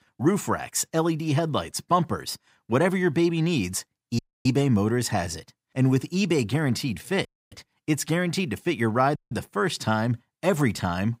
roof racks, LED headlights, bumpers, whatever your baby needs, eBay Motors has it. And with eBay Guaranteed Fit, it's guaranteed to fit your ride the first time, every time,